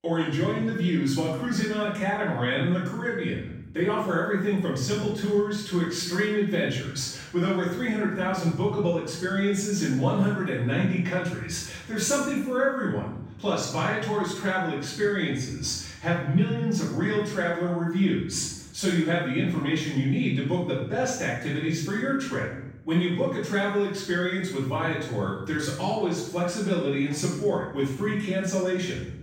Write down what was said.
or enjoying the views while cruising on a catamaran in the Caribbean. They offer everything from simple tours to extreme adventures. With over 300,000 bookable experiences in 190 countries, there's something for everyone. Plus, Viator's travel experiences have millions of real traveler reviews, so you have the information you need to book the best activities for your trip. When you book a travel experience with Viator, there's always flexibility and support with free cancellation,